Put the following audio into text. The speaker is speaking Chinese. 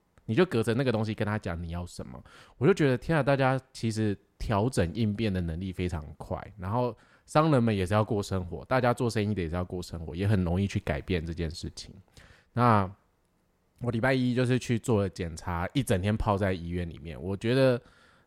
，你就隔着那个东西跟他讲你要什么。我就觉得，天啊，大家其实调整应变的能力非常快，然后商人们也是要过生活，大家做生意的也是要过生活，也很容易去改变这件事情。那。我礼拜一就是去做了检查，一整天泡在医院里面。我觉得